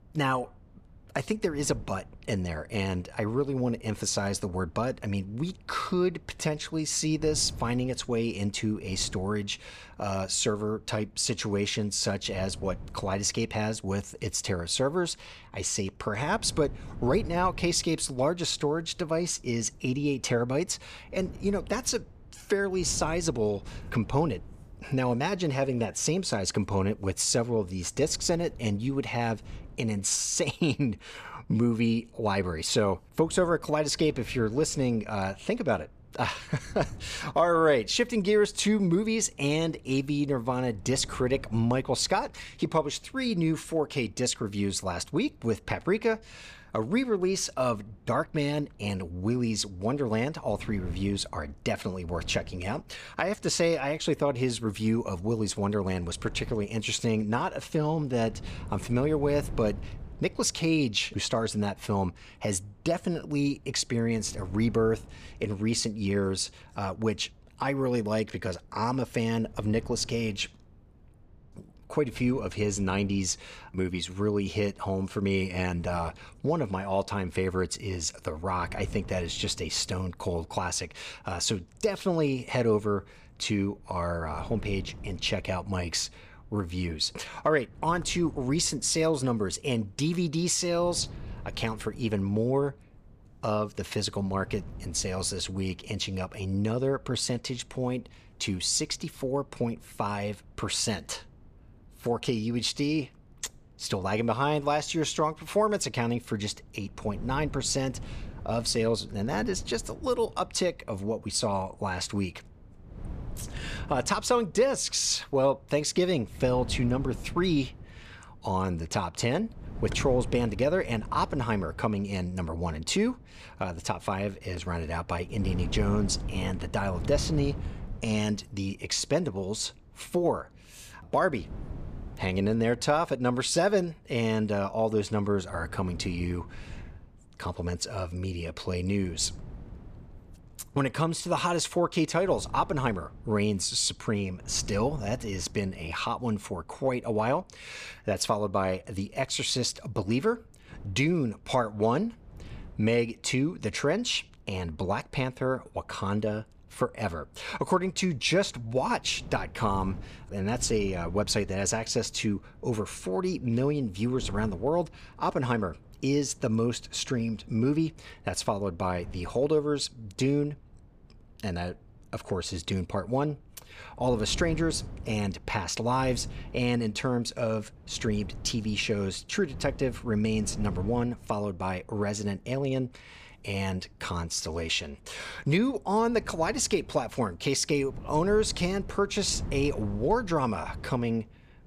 Now, I think there is a but in there, and I really want to emphasize the word but. I mean, we could potentially see this finding its way into a storage, uh, server type situation, such as what Kaleidoscape has with its Terra servers. I say perhaps, but right now, Kscape's largest storage device is 88 terabytes. And, you know, that's a fairly sizable component. Now imagine having that same size component with several of these discs in it, and you would have an insane movie library. So, folks over at Kaleidoscape, if you're listening, uh, think about it. All right, shifting gears to movies and AV Nirvana disc critic Michael Scott. He published three new 4K disc reviews last week with Paprika, a re-release of Darkman, and Willy's Wonderland. All three reviews are definitely worth checking out. I have to say, I actually thought his review of Willy's Wonderland was particularly interesting. Not a film that I'm familiar with, but. Nicholas Cage, who stars in that film, has definitely experienced a rebirth in recent years, uh, which I really like because I'm a fan of Nicolas Cage. Quite a few of his 90s movies really hit home for me. And uh, one of my all time favorites is The Rock. I think that is just a stone cold classic. Uh, so definitely head over to our uh, homepage and check out Mike's. Reviews. All right, on to recent sales numbers. And DVD sales account for even more of the physical market in sales this week, inching up another percentage point to 64.5%. 4K UHD still lagging behind last year's strong performance, accounting for just 8.9% of sales. And that is just a little uptick of what we saw last week uh top selling discs well thanksgiving fell to number three on the top ten with trolls band together and oppenheimer coming in number one and two uh, the top five is rounded out by indiana jones and the dial of destiny and the expendables four barbie hanging in there tough at number seven and uh, all those numbers are coming to you compliments of media play news when it comes to the hottest 4K titles, Oppenheimer reigns supreme still. That has been a hot one for quite a while. That's followed by The Exorcist Believer, Dune Part One, Meg Two, The Trench, and Black Panther Wakanda Forever. According to JustWatch.com, and that's a website that has access to over 40 million viewers around the world, Oppenheimer. Is the most streamed movie that's followed by The Holdovers, Dune, and that, of course, is Dune Part One, All of Us Strangers, and Past Lives. And in terms of streamed TV shows, True Detective remains number one, followed by Resident Alien and Constellation. New on the Kaleidoscape platform, Kscape owners can purchase a war drama coming